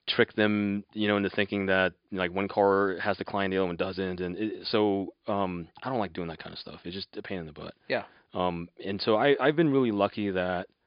trick them, you know, into thinking that like one car has the client deal and one doesn't. And it, so um, I don't like doing that kind of stuff. It's just a pain in the butt. Yeah. Um, and so I, I've been really lucky that